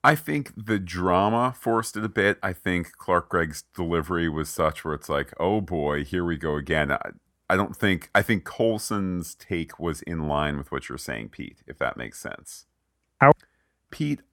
I think the drama forced it a bit. I think Clark Gregg's delivery was such where it's like, "Oh boy, here we go again." I don't think I think Coulson's take was in line with what you're saying, Pete. If that makes sense. Pete